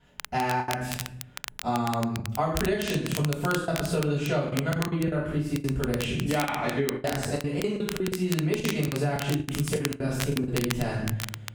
at um, our predictions from the first episode of the show. Do you remember we did our preseason predictions? Yeah, I do. Yes. And in the preseason, Michigan was actually considered the best team in the Big Ten.